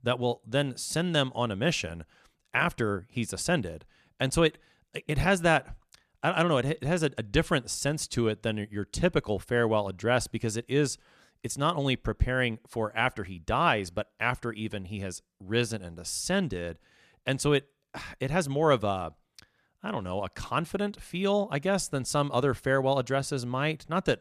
that will then send them on a mission after he's ascended and so it, it has that i don't know it has a different sense to it than your typical farewell address because it is it's not only preparing for after he dies but after even he has risen and ascended and so it it has more of a I don't know a confident feel, I guess, than some other farewell addresses might. Not that